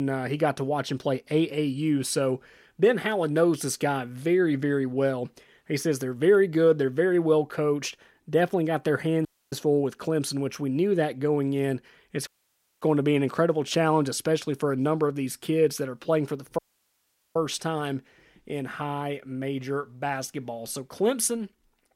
uh, he got to watch him play aau so ben hallen knows this guy very very well he says they're very good they're very well coached definitely got their hands full with clemson which we knew that going in it's going to be an incredible challenge especially for a number of these kids that are playing for the first time in high major basketball so clemson